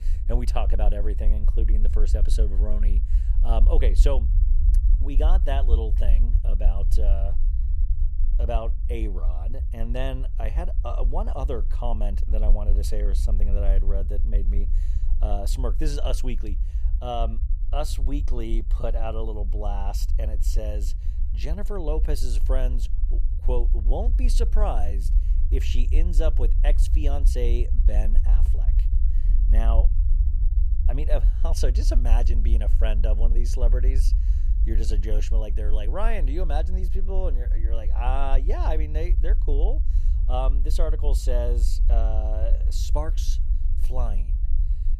and we talk about everything, including the first episode of Roni. Um, okay, so we got that little thing about uh, about a Rod, and then I had uh, one other comment that I wanted to say, or something that I had read that made me. Uh, smirk. This is Us Weekly. Um, Us Weekly put out a little blast and it says Jennifer Lopez's friends quote won't be surprised if she ends up with ex-fiance Ben Affleck. Now, I mean also just imagine being a friend of one of these celebrities. You're just a Joshua, like they're like, Ryan, do you imagine these people? And you're you're like, uh yeah, I mean they they're cool. Um this article says uh sparks flying